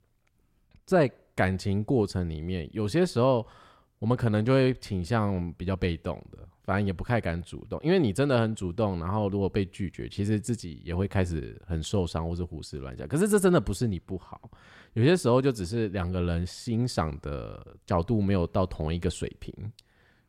在感情过程里面，有些时候。我们可能就会倾向比较被动的，反而也不太敢主动，因为你真的很主动，然后如果被拒绝，其实自己也会开始很受伤，或是胡思乱想。可是这真的不是你不好，有些时候就只是两个人欣赏的角度没有到同一个水平